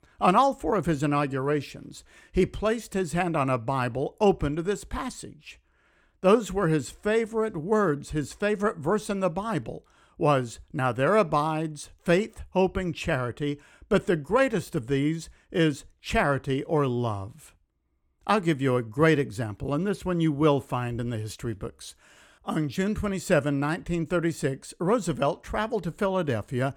On all four of his inaugurations, he placed his hand on a Bible open to this passage. Those were his favorite words. His favorite verse in the Bible was Now there abides faith, hope, and charity, but the greatest of these is charity or love. I'll give you a great example, and this one you will find in the history books. On June 27, 1936, Roosevelt traveled to Philadelphia